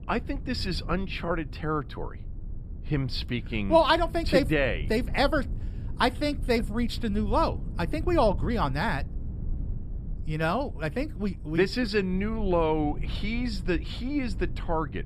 i think this is uncharted territory him speaking well i don't think they have ever i think they've reached a new low i think we all agree on that you know i think we, we this is a new low he's the he is the